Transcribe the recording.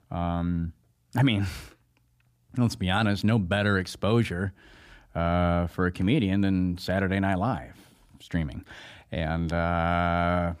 Um, I mean, let's be honest. No better exposure uh, for a comedian than Saturday Night Live streaming, and uh,